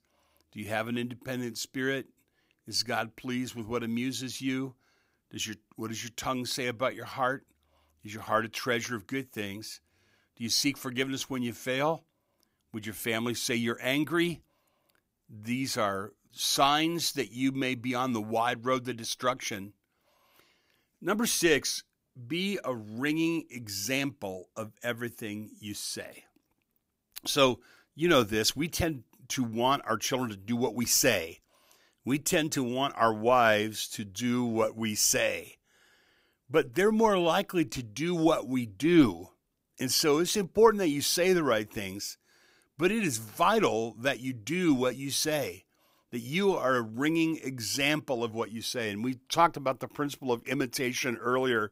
Do you have an independent spirit? Is God pleased with what amuses you? Does your what does your tongue say about your heart? Is your heart a treasure of good things? Do you seek forgiveness when you fail? Would your family say you're angry? These are signs that you may be on the wide road to destruction. Number six. Be a ringing example of everything you say. So, you know, this we tend to want our children to do what we say, we tend to want our wives to do what we say, but they're more likely to do what we do. And so, it's important that you say the right things, but it is vital that you do what you say, that you are a ringing example of what you say. And we talked about the principle of imitation earlier.